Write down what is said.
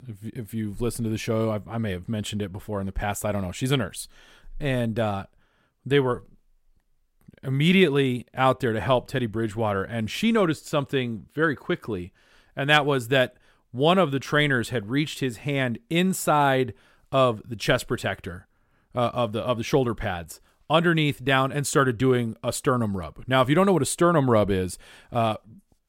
If, if you've listened to the show, I've, I may have mentioned it before in the past. I don't know. She's a nurse, and uh, they were immediately out there to help Teddy Bridgewater. And she noticed something very quickly, and that was that one of the trainers had reached his hand inside of the chest protector, uh, of the of the shoulder pads, underneath down, and started doing a sternum rub. Now, if you don't know what a sternum rub is, uh,